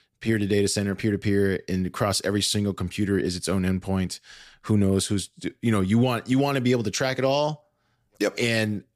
Peer to data center, peer-to-peer, peer, and across every single computer is its own endpoint. Who knows who's, you know, you want you want to be able to track it all yep. and